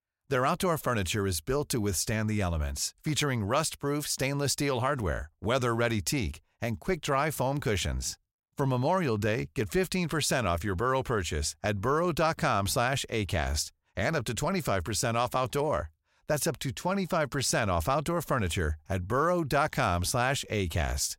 Their outdoor furniture is built to withstand the elements, featuring rust-proof stainless steel hardware, weather-ready teak, and quick-dry foam cushions. For Memorial Day, get 15% off your Burrow purchase at burrow.com/acast, and up to 25% off outdoor. That's up to 25% off outdoor furniture at burrow.com/acast